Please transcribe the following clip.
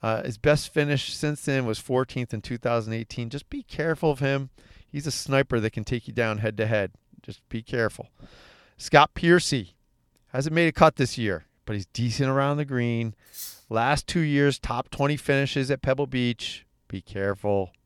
Uh, his best finish since then was 14th in 2018. Just be careful of him. He's a sniper that can take you down head to head. Just be careful. Scott Piercy hasn't made a cut this year, but he's decent around the green. Last two years, top 20 finishes at Pebble Beach. Be careful,